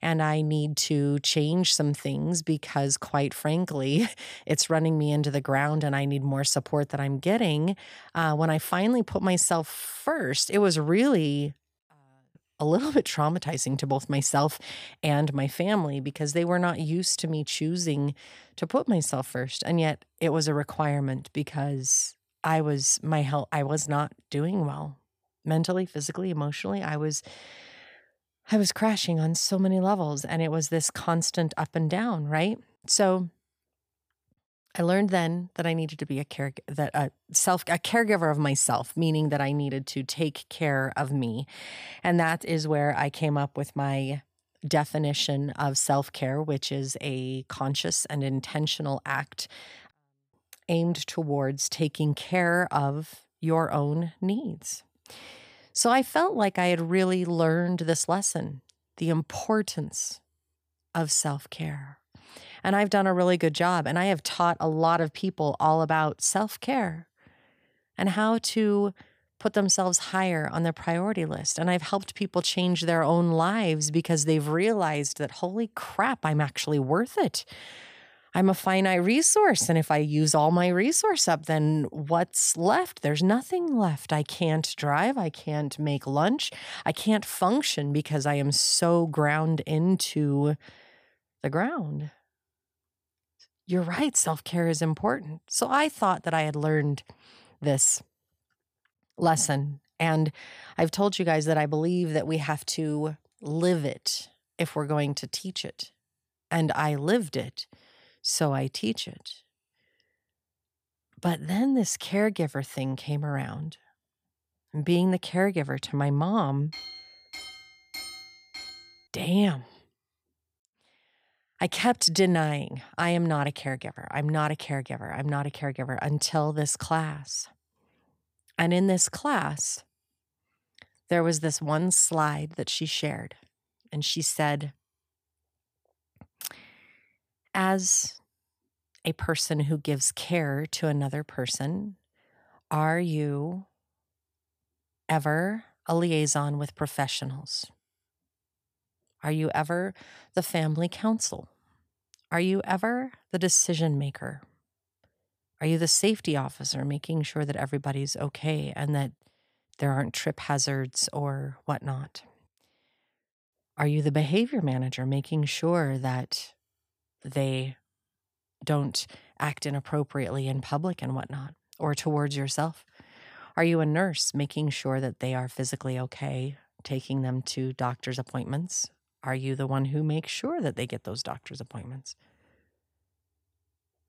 and i need to change some things because quite frankly it's running me into the ground and i need more support that i'm getting uh, when i finally put myself first it was really a little bit traumatizing to both myself and my family because they were not used to me choosing to put myself first. And yet it was a requirement because I was my health I was not doing well mentally, physically, emotionally. I was I was crashing on so many levels. And it was this constant up and down, right? So I learned then that I needed to be a, care, that a, self, a caregiver of myself, meaning that I needed to take care of me. And that is where I came up with my definition of self care, which is a conscious and intentional act aimed towards taking care of your own needs. So I felt like I had really learned this lesson the importance of self care and i've done a really good job and i have taught a lot of people all about self-care and how to put themselves higher on their priority list and i've helped people change their own lives because they've realized that holy crap i'm actually worth it i'm a finite resource and if i use all my resource up then what's left there's nothing left i can't drive i can't make lunch i can't function because i am so ground into the ground you're right, self care is important. So I thought that I had learned this lesson. And I've told you guys that I believe that we have to live it if we're going to teach it. And I lived it, so I teach it. But then this caregiver thing came around. And being the caregiver to my mom, damn. I kept denying I am not a caregiver, I'm not a caregiver, I'm not a caregiver until this class. And in this class, there was this one slide that she shared, and she said, as a person who gives care to another person, are you ever a liaison with professionals? Are you ever the family counsel? Are you ever the decision maker? Are you the safety officer making sure that everybody's okay and that there aren't trip hazards or whatnot? Are you the behavior manager making sure that they don't act inappropriately in public and whatnot or towards yourself? Are you a nurse making sure that they are physically okay, taking them to doctor's appointments? Are you the one who makes sure that they get those doctor's appointments?